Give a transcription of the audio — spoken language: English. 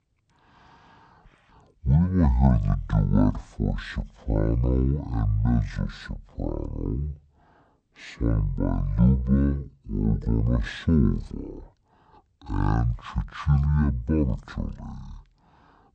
we will hear the duet for soprano and mezzo-soprano, sung by Luba Orgonosova and Cecilia Bartoli,